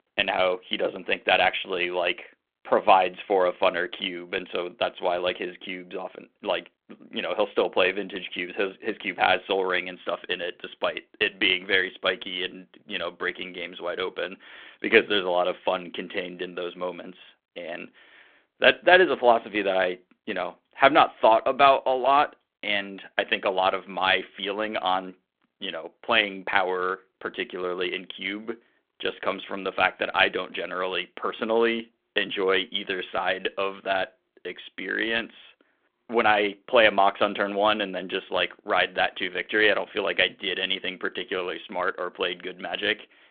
and how he doesn't think that actually, like provides for a funner cube and so that's why like his cubes often like you know he'll still play vintage cubes his, his cube has soul ring and stuff in it despite it being very spiky and you know breaking games wide open because there's a lot of fun contained in those moments and that that is a philosophy that i you know have not thought about a lot and i think a lot of my feeling on you know playing power particularly in cube just comes from the fact that i don't generally personally enjoy either side of that experience. When I play a Mox on turn one and then just like ride that to victory, I don't feel like I did anything particularly smart or played good magic.